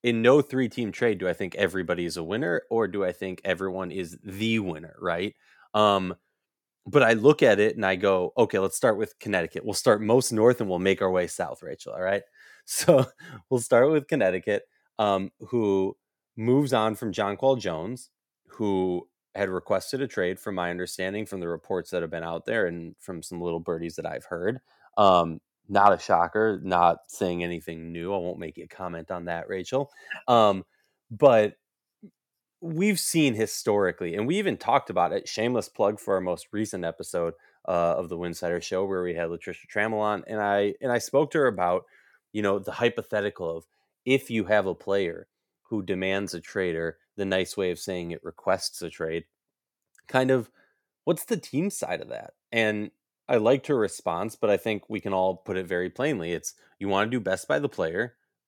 in no three team trade, do I think everybody is a winner or do I think everyone is the winner, right? Um, but I look at it and I go, okay, let's start with Connecticut. We'll start most north and we'll make our way south, Rachel. All right. So we'll start with Connecticut, um, who moves on from John Cole Jones, who had requested a trade from my understanding, from the reports that have been out there, and from some little birdies that I've heard. Um, not a shocker, not saying anything new. I won't make a comment on that, Rachel. Um, but we've seen historically, and we even talked about it, shameless plug for our most recent episode uh, of the Windsider show where we had Latricia Trammel on, and I and I spoke to her about, you know, the hypothetical of if you have a player who demands a trader, the nice way of saying it requests a trade. Kind of what's the team side of that? And I liked her response, but I think we can all put it very plainly. It's you want to do best by the player,